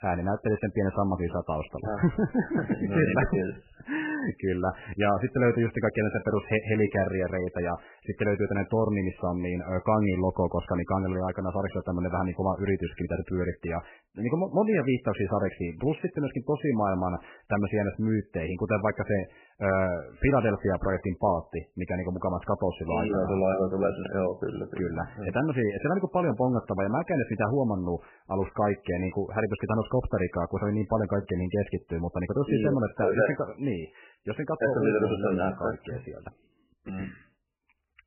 ääni näytteli sen pienen sammakkoisella taustalla. Kyllä. Ja sitten löytyy just kaikkia näitä perus he- ja sitten löytyy tämmöinen torni, missä on niin uh, Kangin logo, koska niin Kangilla oli aikana Sariksella tämmöinen vähän niin kuin oma yrityskin, mitä se pyöritti. Ja niin mo- monia viittauksia Sareksiin plus sitten myöskin tosi maailman tämmöisiä ns. myytteihin, kuten vaikka se uh, Philadelphia-projektin paatti, mikä niin kuin mukavasti katosi sillä aikana. I, joo, se se. joo, kyllä. Kyllä. kyllä. Ja siellä on niin kuin paljon pongattava, ja mä enkä edes niitä huomannut alus kaikkea, niin kuin on skopterikaa, kun se oli niin paljon kaikkea, mihin keskittyy, mutta niin kuin, niin, jos en katso, uuden, sen, sen katsoo niin kaikkea siellä. Mm.